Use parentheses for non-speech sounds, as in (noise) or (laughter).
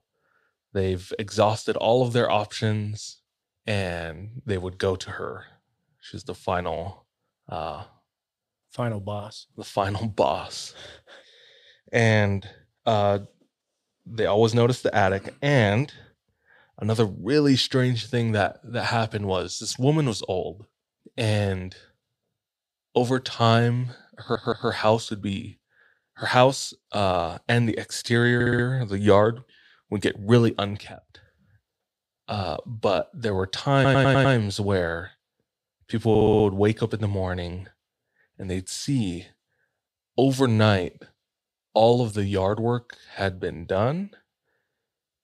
they've exhausted all of their options and they would go to her she's the final uh final boss the final boss (laughs) and uh they always notice the attic and Another really strange thing that that happened was this woman was old, and over time her house would be her house uh, and the exterior of the yard would get really unkept. Uh, but there were times where people would wake up in the morning and they'd see overnight all of the yard work had been done